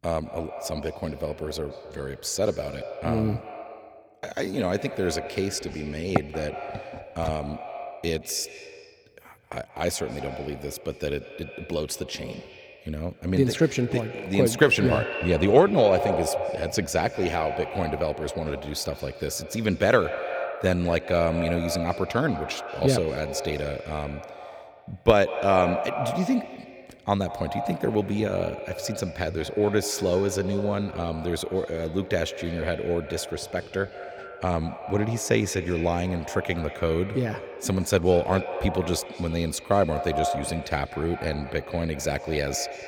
um, some Bitcoin developers are very upset about it. Mm. Um, I, you know, I think there is a case to be made that um, it's – I certainly don't believe this, but that it, it bloats the chain. You know, I mean, the inscription the, part, the, the quite, inscription yeah. part. Yeah. The ordinal, I think, is that's exactly how Bitcoin developers wanted to do stuff like this. It's even better than like, um, you know, using Op return, which also yeah. adds data. Um, but um, do you think on that point, do you think there will be a I've seen some pad, there's There's as slow as a new one? Um, there's or, uh, Luke Dash Jr. had or disrespector. Um, what did he say? He said, you're lying and tricking the code. Yeah. Someone said, well, aren't people just when they inscribe, aren't they just using Taproot and Bitcoin exactly as